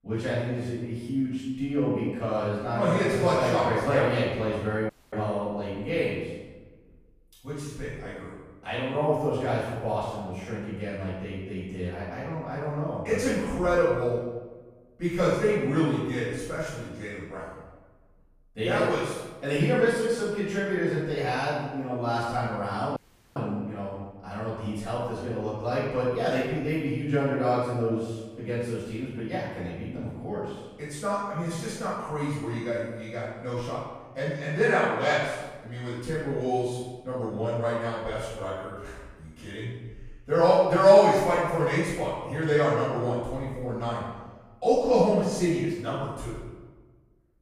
which I think is a, a huge deal because not oh, he know, he's a great yeah. player yeah he plays very well yeah. late in games which is big I agree I don't know if those guys for Boston will shrink again like they, they did I, I don't I don't know it's but incredible because they really did especially Jalen Brown they that did. was and the heat are missing some contributors that they had, you know, last time around and you know, I don't know what the heat's health is going to look like, but yeah, they'd be they'd be huge underdogs in those against those teams, but yeah, can they beat them, of course. It's not I mean, it's just not crazy where you got you got no shot. And and then out west, I mean with the Timberwolves number 1 right now, best record. are you kidding? They're all they're always fighting for an eight spot. Here they are number 1, 24 and 9. Oklahoma City is number 2.